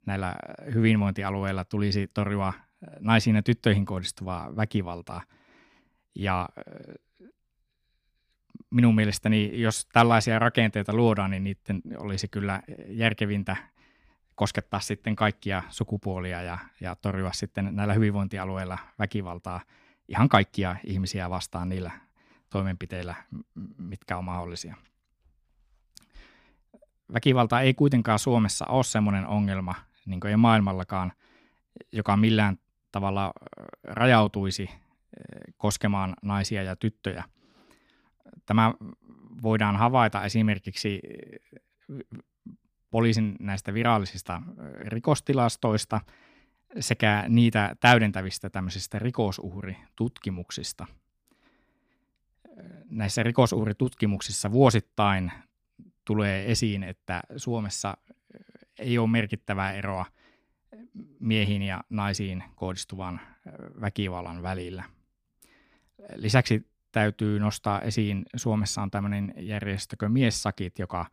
näillä hyvinvointialueilla tulisi torjua naisiin ja tyttöihin kohdistuvaa väkivaltaa. Ja minun mielestäni, jos tällaisia rakenteita luodaan, niin niiden olisi kyllä järkevintä koskettaa sitten kaikkia sukupuolia ja, ja torjua sitten näillä hyvinvointialueilla väkivaltaa ihan kaikkia ihmisiä vastaan niillä toimenpiteillä, mitkä on mahdollisia. Väkivalta ei kuitenkaan Suomessa ole sellainen ongelma, niin kuin ei maailmallakaan, joka millään tavalla rajautuisi koskemaan naisia ja tyttöjä. Tämä voidaan havaita esimerkiksi poliisin näistä virallisista rikostilastoista sekä niitä täydentävistä tämmöisistä rikosuhritutkimuksista. Näissä rikosuhritutkimuksissa vuosittain tulee esiin, että Suomessa ei ole merkittävää eroa miehiin ja naisiin kohdistuvan väkivallan välillä. Lisäksi täytyy nostaa esiin, Suomessa on tämmöinen järjestökö Miessakit, joka